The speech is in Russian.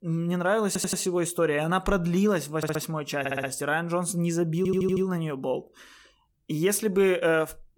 мне нравилась его история. И она продлилась в восьмой части. Райан Джонсон не забил на нее болт. И если бы э, в